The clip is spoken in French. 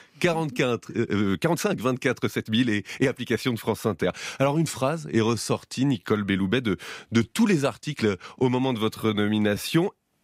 45, 24, 7000 et, et application de France Inter. Alors une phrase est ressortie, Nicole Belloubet, de, de tous les articles au moment de votre nomination